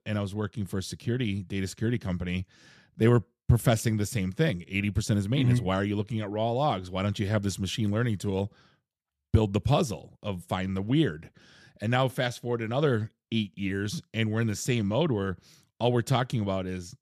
and i was working for a security data security company they were Professing the same thing. 80% is maintenance. Mm-hmm. Why are you looking at raw logs? Why don't you have this machine learning tool? Build the puzzle of find the weird. And now fast forward another eight years and we're in the same mode where all we're talking about is,